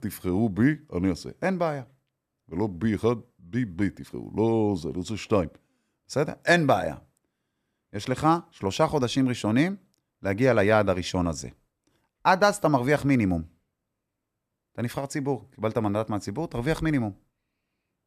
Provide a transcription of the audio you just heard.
תבחרו בי, אני אעשה. אין בעיה. ולא בי אחד, בי בי תבחרו. לא זה, אני לא רוצה שתיים. בסדר? אין בעיה. יש לך שלושה חודשים ראשונים. להגיע ליעד הראשון הזה. עד אז אתה מרוויח מינימום. אתה נבחר ציבור, קיבלת מנדט מהציבור, תרוויח מינימום.